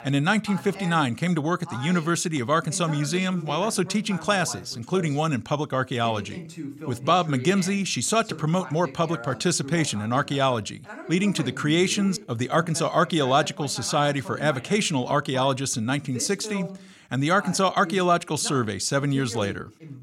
came to work at the University of Arkansas Museum while also teaching classes, including one in public archaeology. With Bob McGimsey, she sought to promote more public participation in archaeology, leading to the creations of the Arkansas Archaeological Society for Avocational Archaeologists in 1960 and the Arkansas Archaeological Survey seven years later.